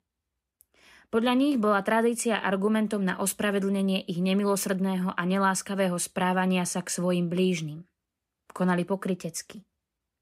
Podľa nich bola tradícia argumentom na ospravedlnenie ich nemilosrdného a neláskavého správania sa k svojim blížnym. Konali pokritecky.